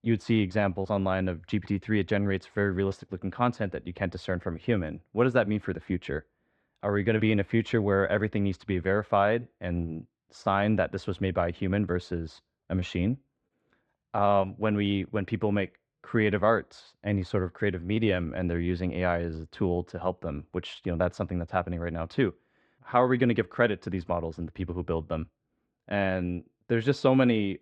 you'd see examples online of gpt-3 it generates very realistic looking content that you can't discern from a human what does that mean for the future are we going to be in a future where everything needs to be verified and signed that this was made by a human versus a machine um, when we when people make creative arts any sort of creative medium and they're using ai as a tool to help them which you know that's something that's happening right now too how are we going to give credit to these models and the people who build them and there's just so many